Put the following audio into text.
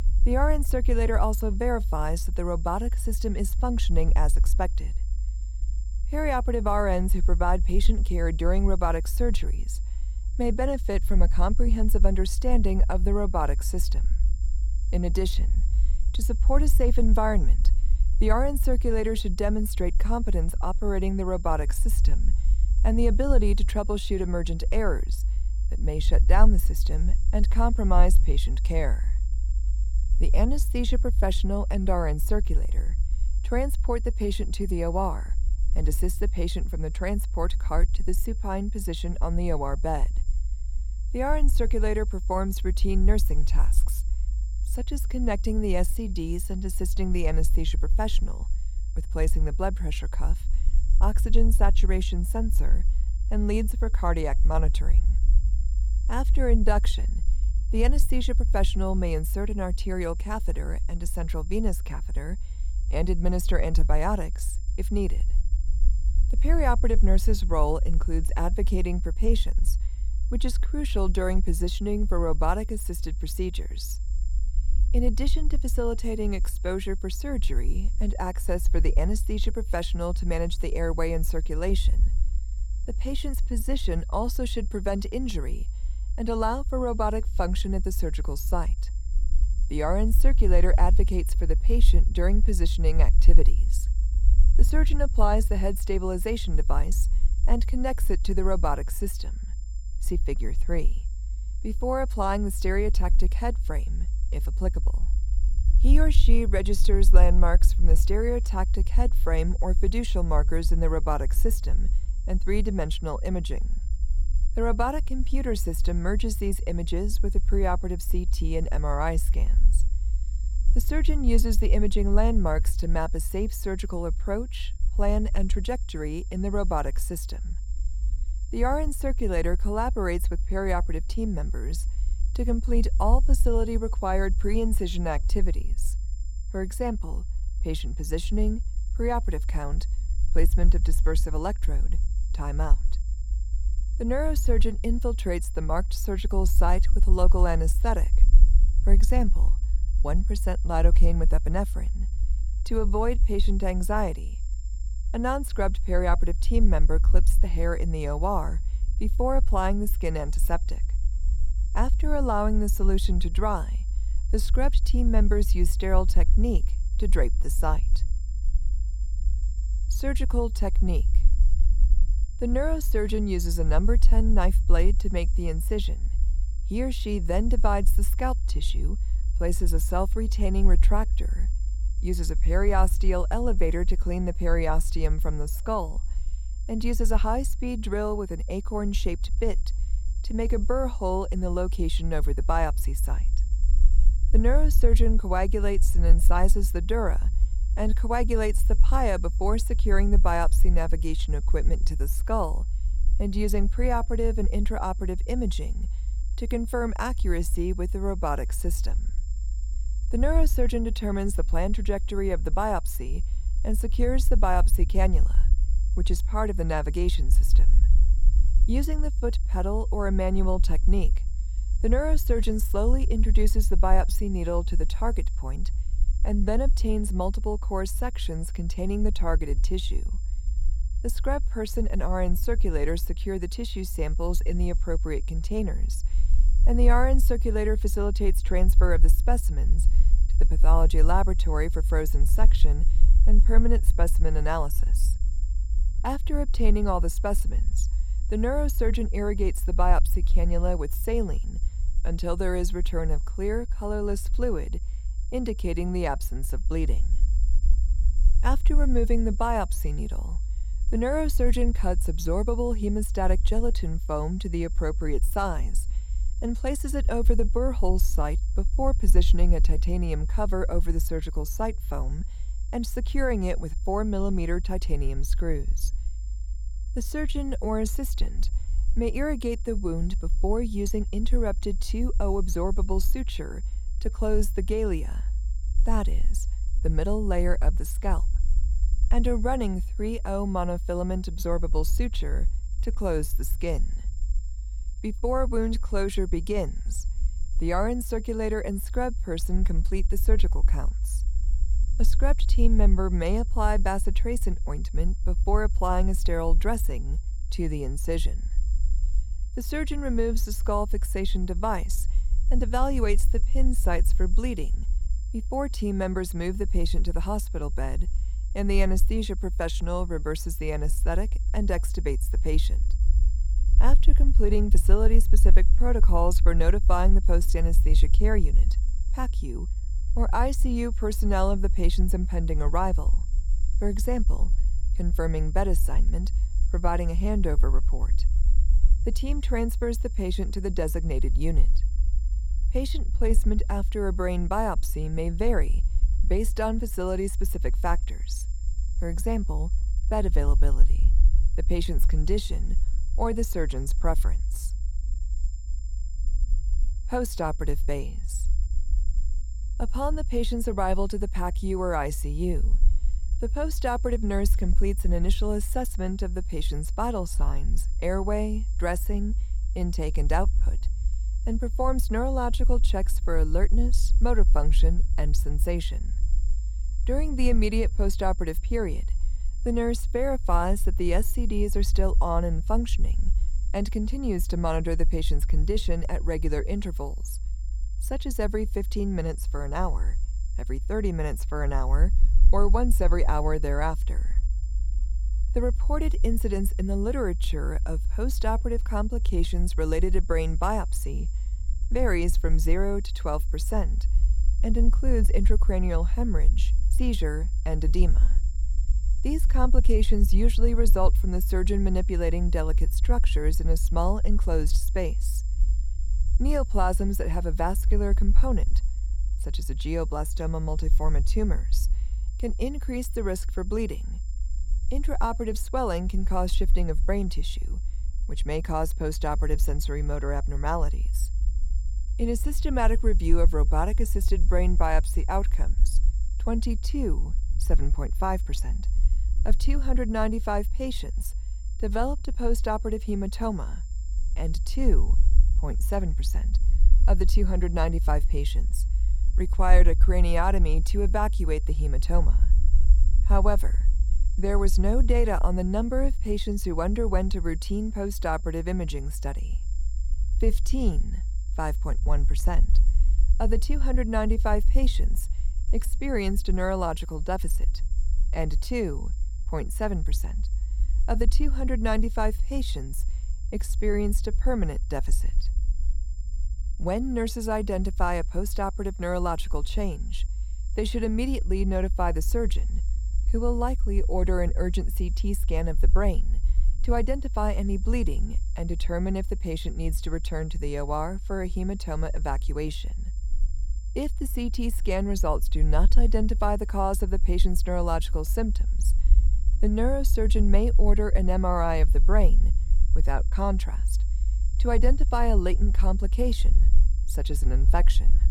The RN circulator also verifies that the robotic system is functioning as expected. Perioperative RNs who provide patient care during robotic surgeries may benefit from a comprehensive understanding of the robotic system. In addition, to support a safe environment, the RN circulator should demonstrate competence operating the robotic system. And the ability to troubleshoot emergent errors that may shut down the system and compromise patient care. The anesthesia professional and RN circulator transport the patient to the OR and assist the patient from the transport cart to the supine position on the OR bed. The RN circulator performs routine nursing tasks, such as connecting the SCDs and assisting the anesthesia professional with placing the blood pressure cuff. Oxygen saturation sensor, and leads for cardiac monitoring. After induction, the anesthesia professional may insert an arterial catheter and a central venous catheter and administer antibiotics if needed. The perioperative nurse's role includes advocating for patients, which is crucial during positioning for robotic assisted procedures. In addition to facilitating exposure for surgery and access for the anesthesia professional to manage the airway and circulation, the patient's position also should prevent injury and allow for robotic function at the surgical site. The RN circulator advocates for the patient during positioning activities. The surgeon applies the head stabilization device and connects it to the robotic system. See Figure 3. Before applying the stereotactic head frame, If applicable, he or she registers landmarks from the stereotactic head frame or fiducial markers in the robotic system and three dimensional imaging. The robotic computer system merges these images with the preoperative CT and MRI scans. The surgeon uses the imaging landmarks to map a safe surgical approach, plan, and trajectory in the robotic system. The RN circulator collaborates with perioperative team members to complete all facility required pre-incision activities for example patient positioning preoperative count placement of dispersive electrode timeout the neurosurgeon infiltrates the marked surgical site with a local anesthetic for example 1% lidocaine with epinephrine to avoid patient anxiety a non-scrubbed perioperative team member clips the hair in the or before applying the skin antiseptic after allowing the solution to dry, the scrubbed team members use sterile technique to drape the site. Surgical Technique The neurosurgeon uses a number 10 knife blade to make the incision. He or she then divides the scalp tissue, places a self retaining retractor, uses a periosteal elevator to clean the periosteum from the skull, and uses a high speed drill with an acorn shaped bit to make a burr hole in the location over the biopsy site the neurosurgeon coagulates and incises the dura and coagulates the pia before securing the biopsy navigation equipment to the skull and using preoperative and intraoperative imaging to confirm accuracy with the robotic system the neurosurgeon determines the planned trajectory of the biopsy and secures the biopsy cannula which is part of the navigation system Using the foot pedal or a manual technique, the neurosurgeon slowly introduces the biopsy needle to the target point and then obtains multiple core sections containing the targeted tissue. The scrub person and RN circulator secure the tissue samples in the appropriate containers, and the RN circulator facilitates transfer of the specimens to the pathology laboratory for frozen section and permanent specimen analysis. After obtaining all the specimens, the neurosurgeon irrigates the biopsy cannula with saline until there is return of clear, colorless fluid, indicating the absence of bleeding. After removing the biopsy needle, the neurosurgeon cuts absorbable hemostatic gelatin foam to the appropriate size and places it over the burr hole site before positioning a titanium cover over the surgical site foam and securing it with 4mm titanium screws. The surgeon or assistant may irrigate the wound before using interrupted 2O absorbable suture to close the galea, that is, the middle layer of the scalp, and a running 3O monofilament absorbable suture to close the skin. Before wound closure begins, the RN circulator and scrub person complete the surgical counts. A scrubbed team member may apply bacitracin ointment before applying a sterile dressing to the incision. The surgeon removes the skull fixation device and evaluates the pin sites for bleeding before team members move the patient to the hospital bed, and the anesthesia professional reverses the anesthetic and extubates the patient. After completing facility specific protocols for notifying the Post Anesthesia Care Unit, PACU, or icu personnel of the patient's impending arrival for example confirming bed assignment providing a handover report the team transfers the patient to the designated unit patient placement after a brain biopsy may vary based on facility-specific factors for example bed availability the patient's condition or the surgeon's preference postoperative phase Upon the patient's arrival to the PACU or ICU, the postoperative nurse completes an initial assessment of the patient's vital signs, airway, dressing, intake, and output, and performs neurological checks for alertness, motor function, and sensation. During the immediate postoperative period, the nurse verifies that the SCDs are still on and functioning and continues to monitor the patient's condition at regular intervals such as every 15 minutes for an hour every 30 minutes for an hour or once every hour thereafter the reported incidence in the literature of postoperative complications related to brain biopsy varies from 0 to 12% and includes intracranial hemorrhage seizure and edema these complications usually result from the surgeon manipulating delicate structures in a small enclosed space neoplasms that have a vascular component such as a geoblastoma multiforme tumors can increase the risk for bleeding intraoperative swelling can cause shifting of brain tissue which may cause postoperative sensory motor abnormalities. in a systematic review of robotic-assisted brain biopsy outcomes 22 7.5 percent of 295 patients developed a postoperative hematoma and two. 0.7% of the 295 patients required a craniotomy to evacuate the hematoma however there was no data on the number of patients who underwent a routine postoperative imaging study 15 5.1% of the 295 patients experienced a neurological deficit and 2.7% of the 295 patients Experienced a permanent deficit. When nurses identify a post operative neurological change, they should immediately notify the surgeon, who will likely order an urgent CT scan of the brain to identify any bleeding and determine if the patient needs to return to the OR for a hematoma evacuation. If the CT scan results do not identify the cause of the patient's neurological symptoms, the neurosurgeon may order an MRI of the brain. Without contrast, to identify a latent complication, such as an infection.